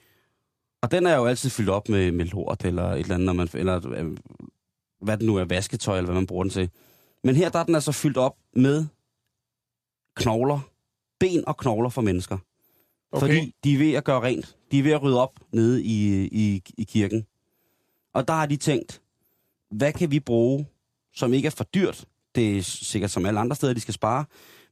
Og den er jo altid fyldt op med, med lort eller et eller andet, når man, eller hvad det nu er, vasketøj eller hvad man bruger den til. Men her der er den altså fyldt op med knogler. Ben og knogler for mennesker. Okay. Fordi de er ved at gøre rent. De er ved at rydde op nede i, i, i kirken. Og der har de tænkt, hvad kan vi bruge, som ikke er for dyrt, det er sikkert som alle andre steder, de skal spare.